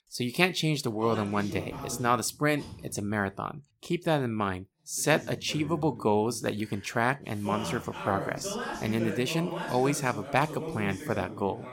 so you can't change the world in one day it's not a sprint it's a marathon keep that in mind Set achievable goals that you can track and monitor for progress. And in addition, always have a backup plan for that goal.